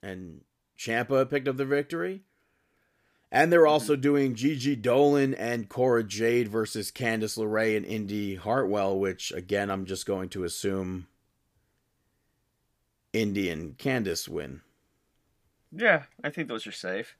and Champa picked up the victory. And they're also mm-hmm. doing Gigi Dolan and Cora Jade versus Candice LeRae and Indy Hartwell, which again I'm just going to assume. Indian Candace win, yeah, I think those are safe